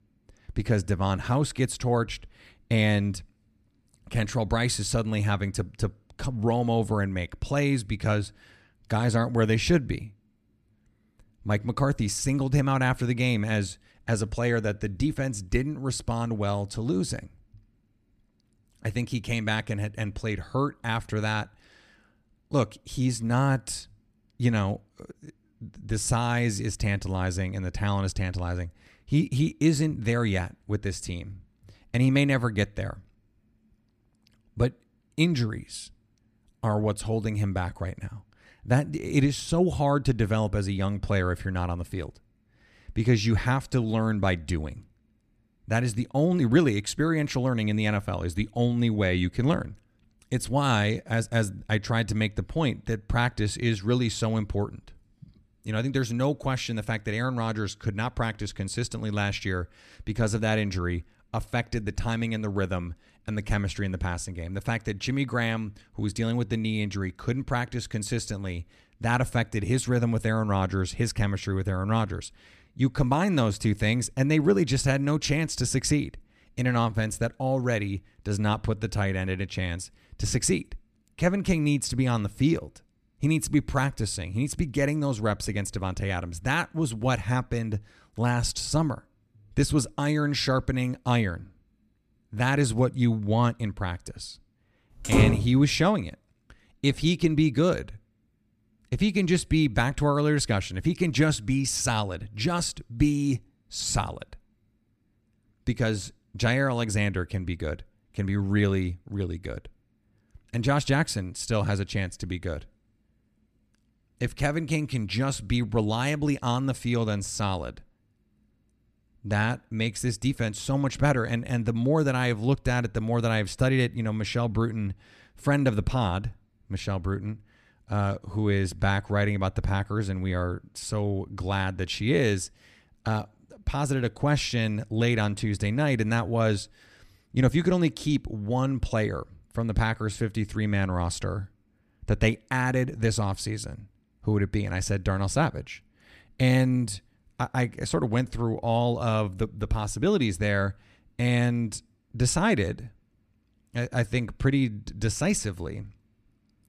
because Devon House gets torched, and Kentrell Bryce is suddenly having to to come roam over and make plays because guys aren't where they should be. Mike McCarthy singled him out after the game as as a player that the defense didn't respond well to losing. I think he came back and had, and played hurt after that. Look, he's not, you know the size is tantalizing and the talent is tantalizing. He he isn't there yet with this team. And he may never get there. But injuries are what's holding him back right now. That it is so hard to develop as a young player if you're not on the field. Because you have to learn by doing. That is the only really experiential learning in the NFL is the only way you can learn. It's why as as I tried to make the point that practice is really so important. You know, I think there's no question the fact that Aaron Rodgers could not practice consistently last year because of that injury affected the timing and the rhythm and the chemistry in the passing game. The fact that Jimmy Graham, who was dealing with the knee injury, couldn't practice consistently, that affected his rhythm with Aaron Rodgers, his chemistry with Aaron Rodgers. You combine those two things and they really just had no chance to succeed in an offense that already does not put the tight end at a chance to succeed. Kevin King needs to be on the field he needs to be practicing he needs to be getting those reps against devonte adams that was what happened last summer this was iron sharpening iron that is what you want in practice and he was showing it if he can be good if he can just be back to our earlier discussion if he can just be solid just be solid because jair alexander can be good can be really really good and josh jackson still has a chance to be good if Kevin King can just be reliably on the field and solid, that makes this defense so much better. And, and the more that I have looked at it, the more that I have studied it, you know, Michelle Bruton, friend of the pod, Michelle Bruton, uh, who is back writing about the Packers, and we are so glad that she is, uh, posited a question late on Tuesday night. And that was, you know, if you could only keep one player from the Packers' 53 man roster that they added this offseason, who would it be and i said darnell savage and I, I sort of went through all of the, the possibilities there and decided I, I think pretty decisively